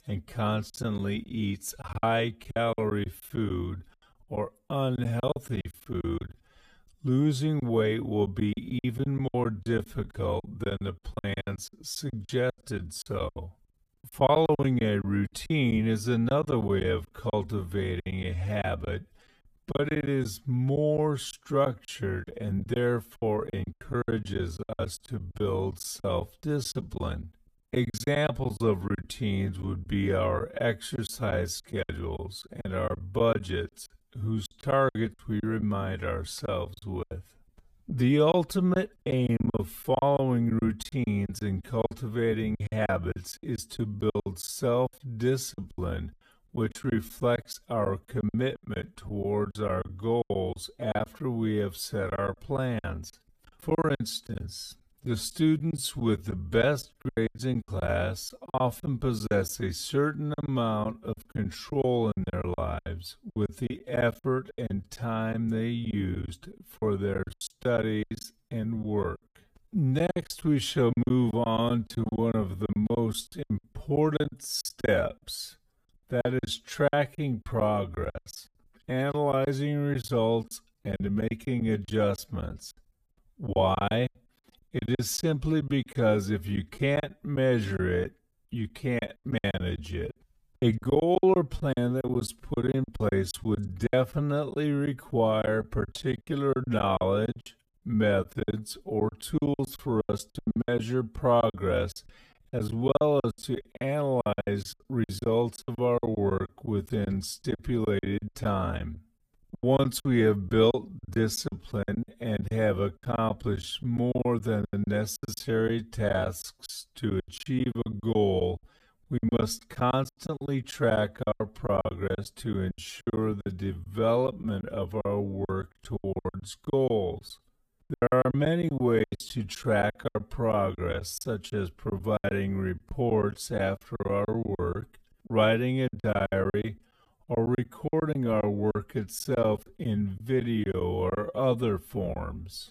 and constantly eats high-calorie food or unhealthy food, losing weight will be even more difficult than the plans suggested so. Following a routine is another way of cultivating a habit, but it is more structured and therefore encourages us to build self-discipline. Examples of routines would be our exercise schedules and our budgets, whose targets we remind ourselves with. The ultimate aim of following routines and cultivating habits is to build self-discipline which reflects our commitment towards our goals after we have set our plans. For instance, the students with the best grades in class often possess a certain amount of control in their lives with the effort and time they used for their studies and work. Next, we shall move on to one of the most important steps: that is, tracking progress. Analyzing results and making adjustments. Why? It is simply because if you can't measure it, you can't manage it. A goal or plan that was put in place would definitely require particular knowledge, methods, or tools for us to measure progress as well as to analyze results of our work within stipulated time. Once we have built discipline and have accomplished more than the necessary tasks to achieve a goal, we must constantly track our progress to ensure the development of our work towards goals. There are many ways to track our progress, such as providing reports after our work, writing a diary, or recording our work itself in video or other forms.